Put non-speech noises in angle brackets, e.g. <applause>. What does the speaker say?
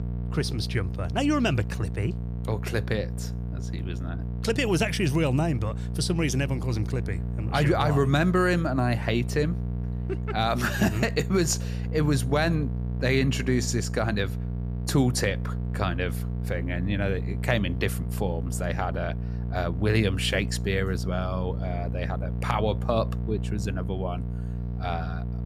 Christmas jumper. Now you remember Clippy? Or Clip It, as he was known. Clipit was actually his real name, but for some reason everyone calls him Clippy. Sure I, I remember him and I hate him. <laughs> um, mm-hmm. <laughs> it was it was when they introduced this kind of tooltip kind of thing and you know it came in different forms they had a, a William Shakespeare as well uh, they had a Power Pup which was another one